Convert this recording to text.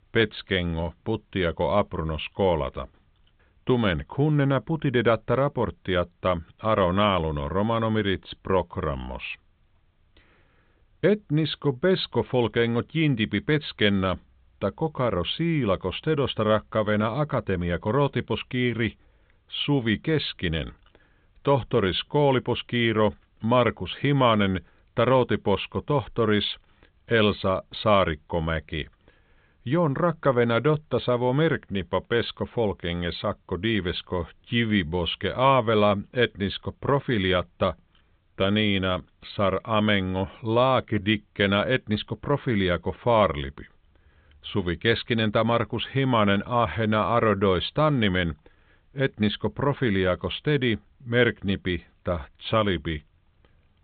petskengo puttiako aprunos koolata. Tumen kunnena putidedatta raporttiatta Aro Naaluno Romanomirits programmos. Etnisko pesko jintipi petskenna, ta kokaro siilako rakkavena akatemia korotiposkiiri Suvi Keskinen, tohtoris kooliposkiiro Markus Himanen, ta rotiposko tohtoris Elsa Saarikkomäki. Jon rakkavena dotta savo merknipa pesko folkenge sakko diivesko boske aavela etnisko ta taniina sar amengo laakidikkena etnisko profiliako faarlipi. Suvi keskinen ta Markus Himanen ahena arodoi stannimen etnisko profiliako stedi merknipi ta tsalipi.